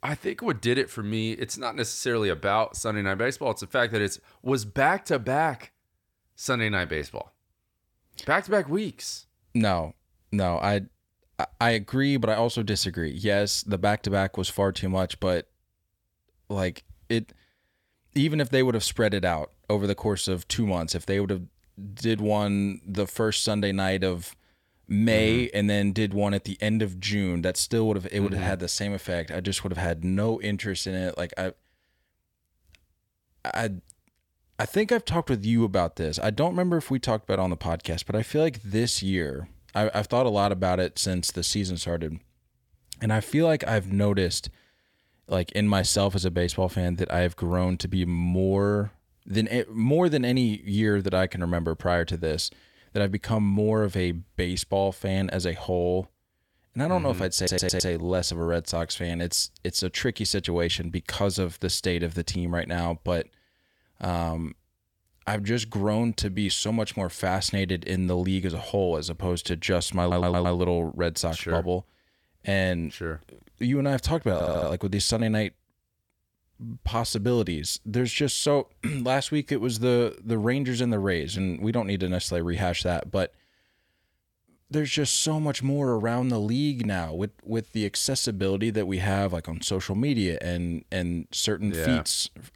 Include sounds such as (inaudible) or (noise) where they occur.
I think what did it for me it's not necessarily about Sunday night baseball it's the fact that it was back to back Sunday night baseball back to back weeks no no I I agree but I also disagree yes the back to back was far too much but like it even if they would have spread it out over the course of 2 months if they would have did one the first Sunday night of May mm-hmm. and then did one at the end of June. That still would have it would have mm-hmm. had the same effect. I just would have had no interest in it. Like I, I, I think I've talked with you about this. I don't remember if we talked about it on the podcast, but I feel like this year I, I've thought a lot about it since the season started, and I feel like I've noticed, like in myself as a baseball fan, that I have grown to be more than more than any year that I can remember prior to this that I've become more of a baseball fan as a whole. And I don't mm-hmm. know if I'd say less of a Red Sox fan. It's it's a tricky situation because of the state of the team right now, but um I've just grown to be so much more fascinated in the league as a whole as opposed to just my little Red Sox sure. bubble. And sure. You and I have talked about it, like with these Sunday night possibilities. There's just so (clears throat) last week it was the the Rangers and the Rays and we don't need to necessarily rehash that, but there's just so much more around the league now with, with the accessibility that we have, like on social media and, and certain yeah. feats